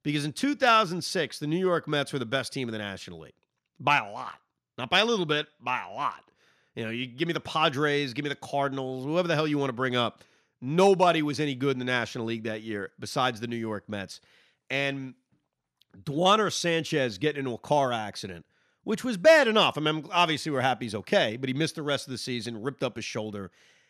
Because in 2006, the New York Mets were the best team in the National League by a lot. Not by a little bit, by a lot. You know, you give me the Padres, give me the Cardinals, whoever the hell you want to bring up. Nobody was any good in the National League that year besides the New York Mets. And Duaner Sanchez getting into a car accident, which was bad enough. I mean, obviously, we're happy he's okay, but he missed the rest of the season, ripped up his shoulder.